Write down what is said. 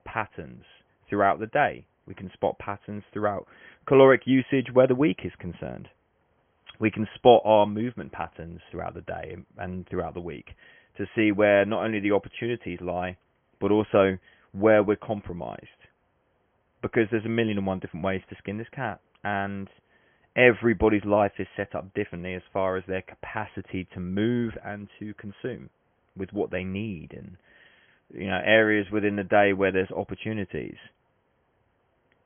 patterns throughout the day. We can spot patterns throughout caloric usage where the week is concerned. We can spot our movement patterns throughout the day and throughout the week to see where not only the opportunities lie, but also where we're compromised because there's a million and one different ways to skin this cat and everybody's life is set up differently as far as their capacity to move and to consume with what they need and you know areas within the day where there's opportunities